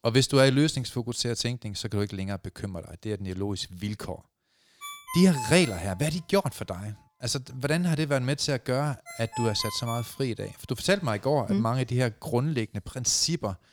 Og hvis du er i løsningsfokuseret tænkning, så kan du ikke længere bekymre dig. Det er den ideologiske vilkår. De her regler her, hvad har de gjort for dig? Altså, hvordan har det været med til at gøre, at du har sat så meget fri i dag? For du fortalte mig i går, mm. at mange af de her grundlæggende principper,